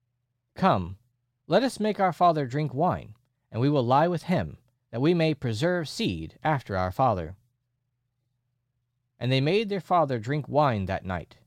Come, let us make our father drink wine, and we will lie with him, that we may preserve seed after our father. And they made their father drink wine that night,